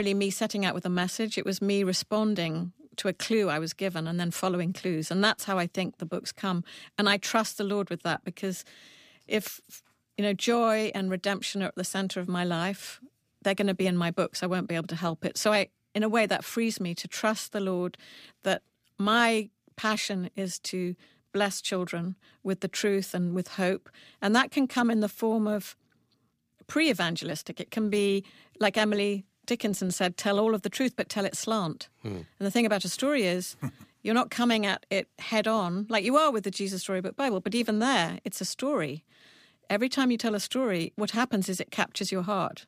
me setting out with a message it was me responding to a clue i was given and then following clues and that's how i think the book's come and i trust the lord with that because if you know joy and redemption are at the center of my life they're going to be in my books i won't be able to help it so i in a way that frees me to trust the lord that my passion is to Bless children with the truth and with hope. And that can come in the form of pre evangelistic. It can be, like Emily Dickinson said, tell all of the truth but tell it slant. Hmm. And the thing about a story is you're not coming at it head on like you are with the Jesus Storybook Bible. But even there, it's a story. Every time you tell a story, what happens is it captures your heart.